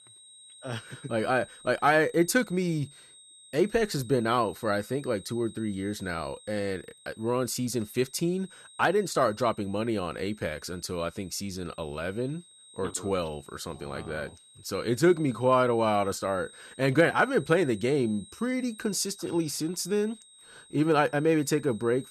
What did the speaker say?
like i like i it took me Apex has been out for I think like 2 or 3 years now and we're on season 15. I didn't start dropping money on Apex until I think season 11 or 12 or something wow. like that. So it took me quite a while to start. And great, I've been playing the game pretty consistently since then. Even I I maybe take a break